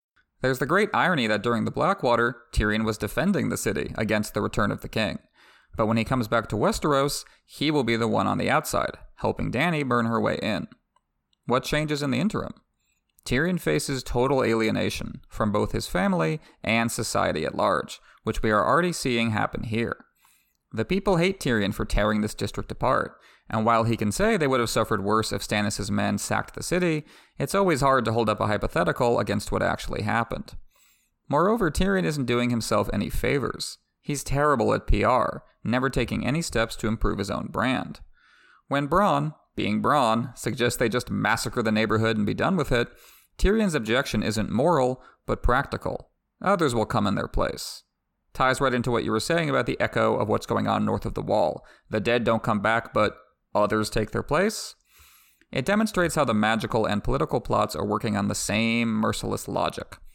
There's the great irony that during the Blackwater, Tyrion was defending the city against the return of the king. But when he comes back to Westeros, he will be the one on the outside, helping Danny burn her way in. What changes in the interim? Tyrion faces total alienation from both his family and society at large, which we are already seeing happen here. The people hate Tyrion for tearing this district apart, and while he can say they would have suffered worse if Stannis' men sacked the city, it's always hard to hold up a hypothetical against what actually happened. Moreover, Tyrion isn't doing himself any favors. He's terrible at PR, never taking any steps to improve his own brand. When Braun, being Braun, suggests they just massacre the neighborhood and be done with it, Tyrion's objection isn't moral, but practical. Others will come in their place. Ties right into what you were saying about the echo of what's going on north of the wall. The dead don't come back, but others take their place. It demonstrates how the magical and political plots are working on the same merciless logic.